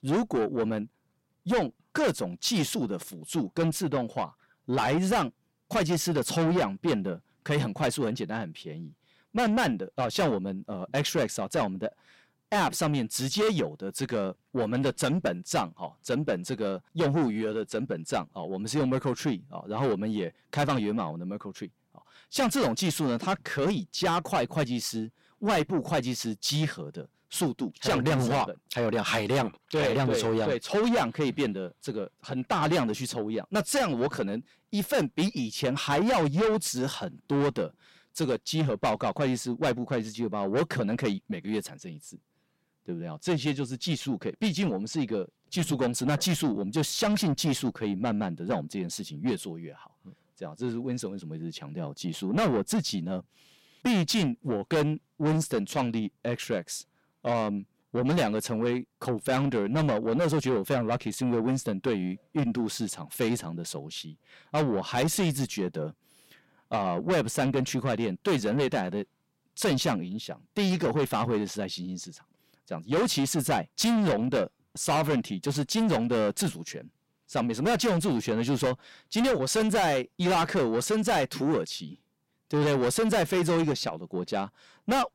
如果我们用各种技术的辅助跟自动化来让会计师的抽样变得可以很快速、很简单、很便宜，慢慢的啊、哦，像我们呃 x r a s 啊，在我们的。App 上面直接有的这个我们的整本账哈，整本这个用户余额的整本账啊，我们是用 Merkle Tree 啊，然后我们也开放源码，我们的 Merkle Tree 像这种技术呢，它可以加快会计师外部会计师集合的速度，降量化还有量,還有量海量海量的抽样，对,對抽样可以变得这个很大量的去抽样，那这样我可能一份比以前还要优质很多的这个集合报告，会计师外部会计师集合报告，我可能可以每个月产生一次。对不对啊？这些就是技术可以，毕竟我们是一个技术公司。那技术，我们就相信技术可以慢慢的让我们这件事情越做越好、嗯。这样，这是 Winston 为什么一直强调技术。那我自己呢？毕竟我跟 Winston 创立 XRX，嗯，我们两个成为 co-founder。那么我那时候觉得我非常 lucky，是因为 Winston 对于印度市场非常的熟悉。啊，我还是一直觉得，啊、呃、，Web 三跟区块链对人类带来的正向影响，第一个会发挥的是在新兴市场。这样尤其是在金融的 sovereignty，就是金融的自主权上面。什么叫金融自主权呢？就是说，今天我生在伊拉克，我生在土耳其，对不对？我生在非洲一个小的国家，那